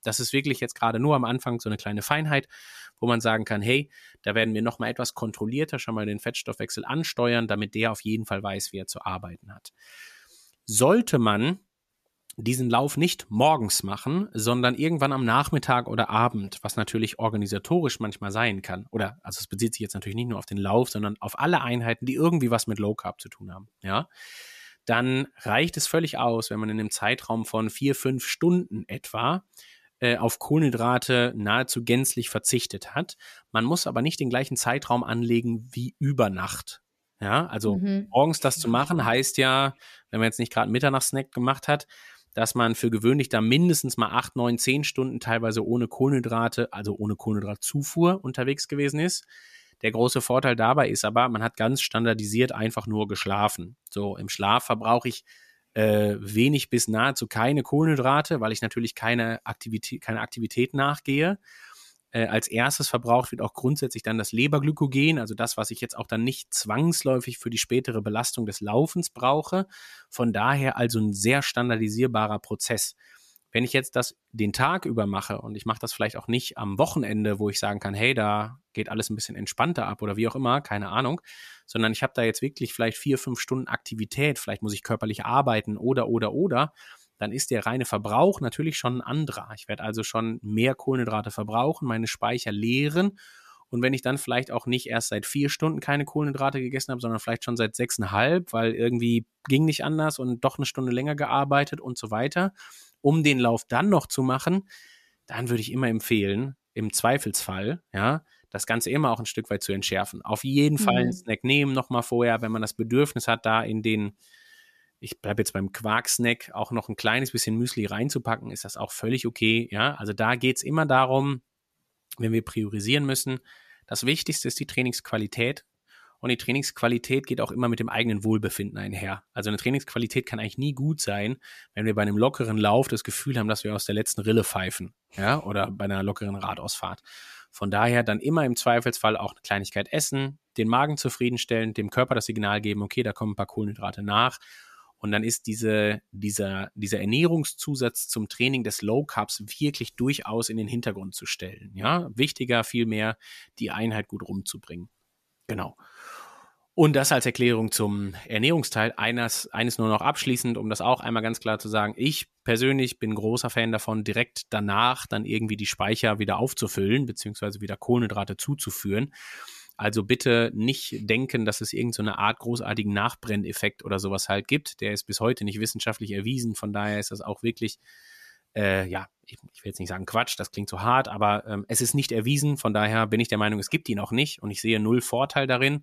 Das ist wirklich jetzt gerade nur am Anfang so eine kleine Feinheit, wo man sagen kann, hey, da werden wir nochmal etwas kontrollierter schon mal den Fettstoffwechsel ansteuern, damit der auf jeden Fall weiß, wer zu arbeiten hat. Sollte man diesen Lauf nicht morgens machen, sondern irgendwann am Nachmittag oder Abend, was natürlich organisatorisch manchmal sein kann, oder, also es bezieht sich jetzt natürlich nicht nur auf den Lauf, sondern auf alle Einheiten, die irgendwie was mit Low Carb zu tun haben, ja, dann reicht es völlig aus, wenn man in dem Zeitraum von vier, fünf Stunden etwa äh, auf Kohlenhydrate nahezu gänzlich verzichtet hat. Man muss aber nicht den gleichen Zeitraum anlegen wie über Nacht, ja, also morgens mhm. das zu machen, heißt ja, wenn man jetzt nicht gerade einen Mitternachtssnack gemacht hat, dass man für gewöhnlich da mindestens mal 8, 9, 10 Stunden teilweise ohne Kohlenhydrate, also ohne Kohlenhydratzufuhr unterwegs gewesen ist. Der große Vorteil dabei ist aber, man hat ganz standardisiert einfach nur geschlafen. So im Schlaf verbrauche ich äh, wenig bis nahezu keine Kohlenhydrate, weil ich natürlich keine Aktivität, Aktivität nachgehe als erstes verbraucht wird auch grundsätzlich dann das Leberglykogen, also das, was ich jetzt auch dann nicht zwangsläufig für die spätere Belastung des Laufens brauche. Von daher also ein sehr standardisierbarer Prozess. Wenn ich jetzt das den Tag über mache und ich mache das vielleicht auch nicht am Wochenende, wo ich sagen kann, hey, da geht alles ein bisschen entspannter ab oder wie auch immer, keine Ahnung, sondern ich habe da jetzt wirklich vielleicht vier, fünf Stunden Aktivität, vielleicht muss ich körperlich arbeiten oder, oder, oder. Dann ist der reine Verbrauch natürlich schon ein anderer. Ich werde also schon mehr Kohlenhydrate verbrauchen, meine Speicher leeren. Und wenn ich dann vielleicht auch nicht erst seit vier Stunden keine Kohlenhydrate gegessen habe, sondern vielleicht schon seit sechseinhalb, weil irgendwie ging nicht anders und doch eine Stunde länger gearbeitet und so weiter, um den Lauf dann noch zu machen, dann würde ich immer empfehlen, im Zweifelsfall, ja, das Ganze immer auch ein Stück weit zu entschärfen. Auf jeden Fall einen mhm. Snack nehmen, nochmal vorher, wenn man das Bedürfnis hat, da in den ich bleibe jetzt beim quark auch noch ein kleines bisschen Müsli reinzupacken, ist das auch völlig okay. Ja, Also da geht es immer darum, wenn wir priorisieren müssen, das Wichtigste ist die Trainingsqualität und die Trainingsqualität geht auch immer mit dem eigenen Wohlbefinden einher. Also eine Trainingsqualität kann eigentlich nie gut sein, wenn wir bei einem lockeren Lauf das Gefühl haben, dass wir aus der letzten Rille pfeifen ja, oder bei einer lockeren Radausfahrt. Von daher dann immer im Zweifelsfall auch eine Kleinigkeit essen, den Magen zufriedenstellen, dem Körper das Signal geben, okay, da kommen ein paar Kohlenhydrate nach und dann ist diese, dieser, dieser Ernährungszusatz zum Training des Low Cups wirklich durchaus in den Hintergrund zu stellen. Ja, wichtiger vielmehr die Einheit gut rumzubringen. Genau. Und das als Erklärung zum Ernährungsteil. Eines eines nur noch abschließend, um das auch einmal ganz klar zu sagen. Ich persönlich bin großer Fan davon, direkt danach dann irgendwie die Speicher wieder aufzufüllen, beziehungsweise wieder Kohlenhydrate zuzuführen. Also bitte nicht denken, dass es irgendeine so Art großartigen Nachbrenneffekt oder sowas halt gibt. Der ist bis heute nicht wissenschaftlich erwiesen. Von daher ist das auch wirklich, äh, ja, ich, ich will jetzt nicht sagen Quatsch, das klingt zu hart, aber ähm, es ist nicht erwiesen. Von daher bin ich der Meinung, es gibt ihn auch nicht und ich sehe null Vorteil darin